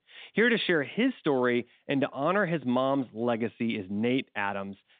Here to share his story and to honor his mom's legacy is Nate Adams.